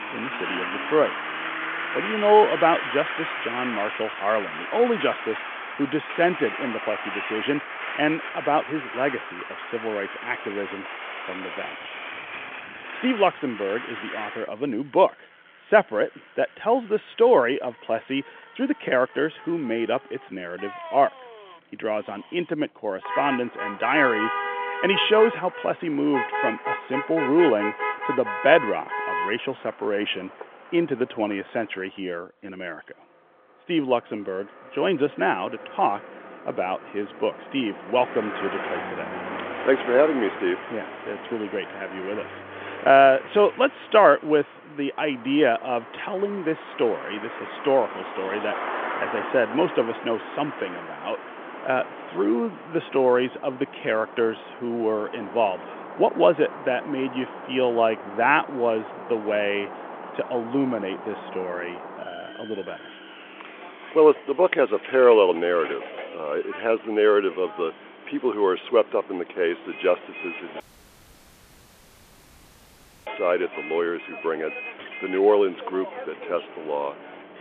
in the city of Detroit? Or do you know about Justice John Marshall Harlan, the only justice who dissented in the Plessy decision and about his legacy of civil rights activism from the bench? Steve Luxenberg is the author of a new book, Separate, that tells the story of Plessy through the characters who made up its narrative arc. He draws on intimate correspondence and diaries, and he shows how Plessy moved from a simple ruling to the bedrock of racial separation into the 20th century here in America. Steve Luxenberg joins us now to talk about his book. Steve, welcome to Detroit today. Thanks for having me, Steve. Yes, it's really great to have you with us. Uh, so let's start with the idea of telling this story, this historical story that, as I said, most of us know something about, uh, through the stories of the characters who were involved. What was it that made you feel like that was the way to illuminate this story uh, a little better? Well, the book has a parallel narrative. Uh, it has the narrative of the people who are swept up in the case, the justices who decide it, the lawyers who bring it, the New Orleans group that test the law.